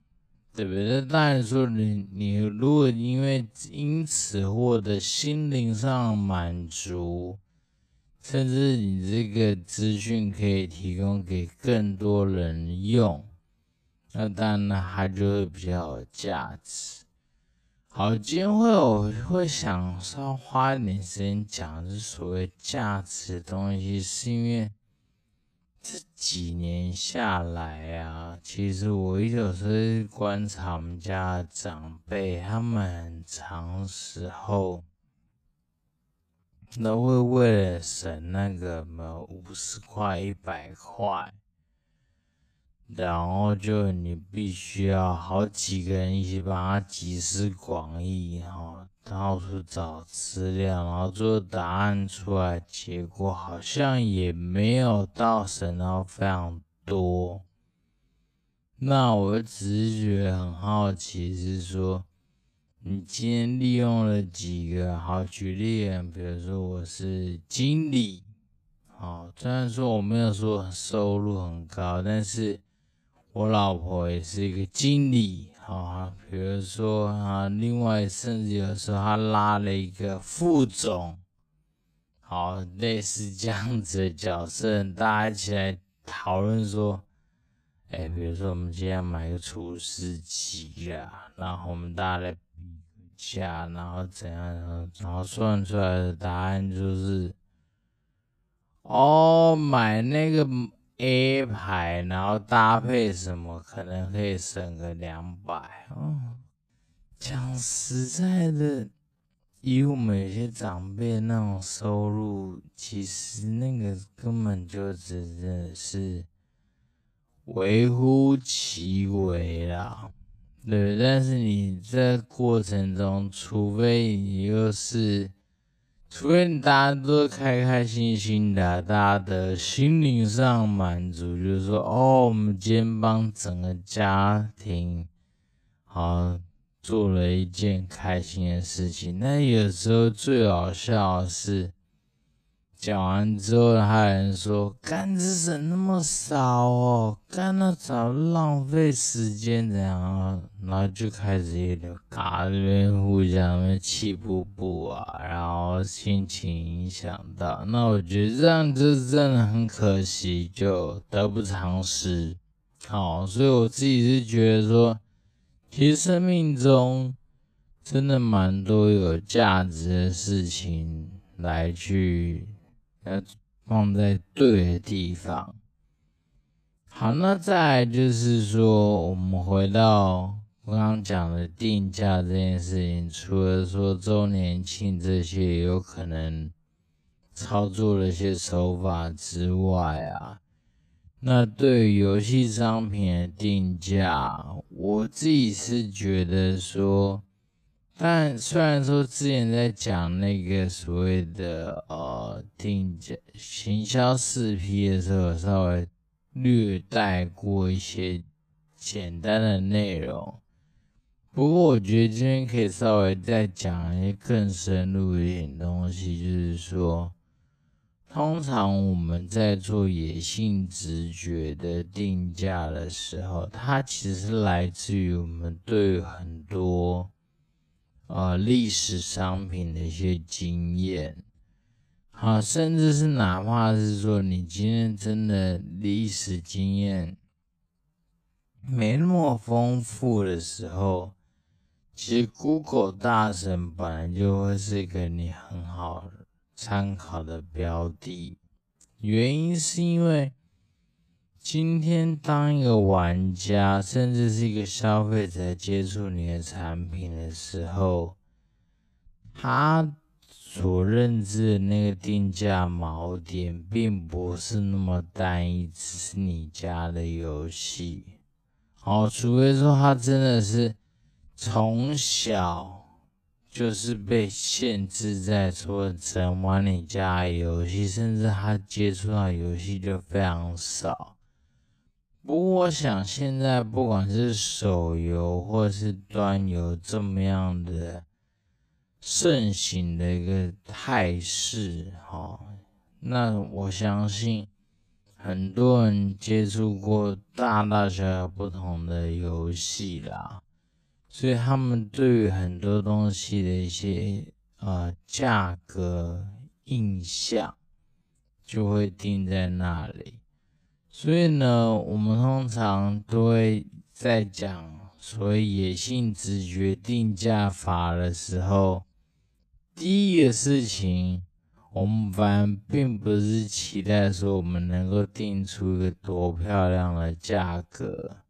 ，对不对？那当然说你你如果因为因此获得心灵上的满足，甚至你这个资讯可以提供给更多人用。那当然，它就会比较有价值。好，今天会我会想稍花一点时间讲这所谓价值的东西，是因为这几年下来啊，其实我一直都是观察我们家的长辈，他们很长时候都会为了省那个什么五十块、一百块，然后就你必须要好几个人一起帮他集思广益，哈，到处找资料，然后做答案出来，结果好像也没有到省到非常多。那我只是觉得很好奇，是说你今天利用了几个好幾？好，举例比如说我是经理，好，虽然说我没有说收入很高，但是。我老婆也是一个经理哈、哦，比如说哈、啊，另外甚至有时候她拉了一个副总，好、哦、类似这样子的角色，大家一起来讨论说，哎、欸，比如说我们今天买个厨师机啦，然后我们大家来比价，然后怎样怎样，然后算出来的答案就是，哦，买那个 A 牌，然后搭配什么，可能可以省个两百、哦。讲实在的，以我们有些长辈那种收入，其实那个根本就真的是微乎其微啦，对。但是你这过程中，除非你又是。除非你大家都开开心心的，大家的心灵上满足，就是、说哦，我们今天帮整个家庭好做了一件开心的事情。那有时候最好笑的是，讲完之后，他人说干这事那么少哦，干到早就浪费时间怎样？然后就开始有点嘎这边互相那边气步步啊，然后心情影响到。那我觉得这样就是真的很可惜，就得不偿失。好，所以我自己是觉得说，其实生命中真的蛮多有价值的事情，来去要放在对的地方。好，那再来就是说，我们回到我刚刚讲的定价这件事情，除了说周年庆这些有可能操作的一些手法之外啊，那对于游戏商品的定价，我自己是觉得说，但虽然说之前在讲那个所谓的呃定价行销四 P 的时候，稍微略带过一些简单的内容，不过我觉得今天可以稍微再讲一些更深入的一点东西，就是说，通常我们在做野性直觉的定价的时候，它其实来自于我们对很多呃历史商品的一些经验。好，甚至是哪怕是说你今天真的历史经验没那么丰富的时候，其实 Google 大神本来就会是一个你很好参考的标的。原因是因为今天当一个玩家，甚至是一个消费者接触你的产品的时候，他所认知的那个定价锚点并不是那么单一，只是你家的游戏。好，除非说他真的是从小就是被限制在说只能玩你家的游戏，甚至他接触到游戏就非常少。不过我想现在不管是手游或是端游这么样的。盛行的一个态势哈，那我相信很多人接触过大大小小不同的游戏啦，所以他们对于很多东西的一些啊、呃、价格印象就会定在那里。所以呢，我们通常都会在讲所谓野性直觉定价法的时候，第一个事情，我们反而并不是期待说我们能够定出一个多漂亮的价格